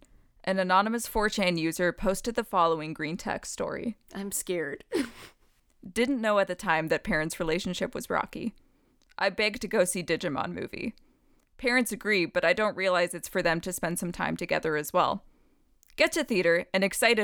an anonymous 4chan user posted the following green text story. I'm scared. Didn't know at the time that parents' relationship was rocky. I begged to go see Digimon movie. Parents agree, but I don't realize it's for them to spend some time together as well. Get to theater and